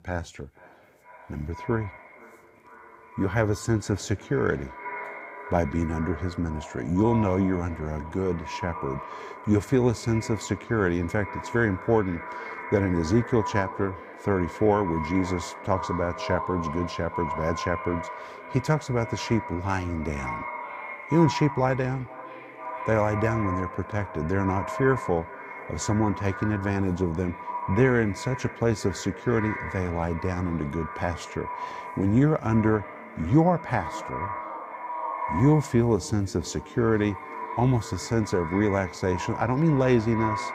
pastor. Number three, you'll have a sense of security. By being under his ministry, you'll know you're under a good shepherd. You'll feel a sense of security. In fact, it's very important that in Ezekiel chapter thirty-four, where Jesus talks about shepherds, good shepherds, bad shepherds, he talks about the sheep lying down. You know Human sheep lie down; they lie down when they're protected. They're not fearful of someone taking advantage of them. They're in such a place of security they lie down in a good pasture. When you're under your pastor you'll feel a sense of security almost a sense of relaxation i don't mean laziness